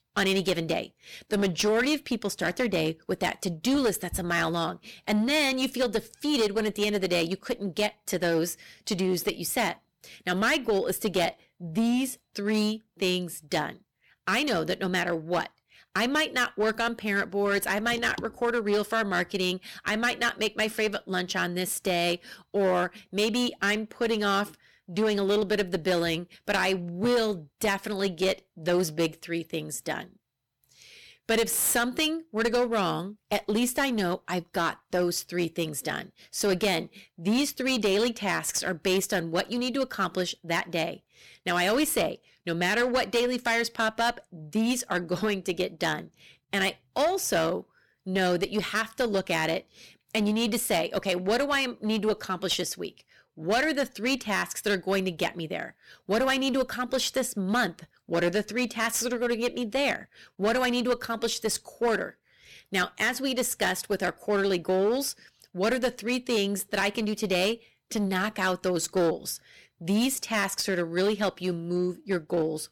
On any given day, the majority of people start their day with that to do list that's a mile long. And then you feel defeated when at the end of the day, you couldn't get to those to do's that you set. Now, my goal is to get these three things done. I know that no matter what, I might not work on parent boards. I might not record a reel for our marketing. I might not make my favorite lunch on this day, or maybe I'm putting off Doing a little bit of the billing, but I will definitely get those big three things done. But if something were to go wrong, at least I know I've got those three things done. So, again, these three daily tasks are based on what you need to accomplish that day. Now, I always say no matter what daily fires pop up, these are going to get done. And I also know that you have to look at it and you need to say, okay, what do I need to accomplish this week? What are the three tasks that are going to get me there? What do I need to accomplish this month? What are the three tasks that are going to get me there? What do I need to accomplish this quarter? Now, as we discussed with our quarterly goals, what are the three things that I can do today to knock out those goals? These tasks are to really help you move your goals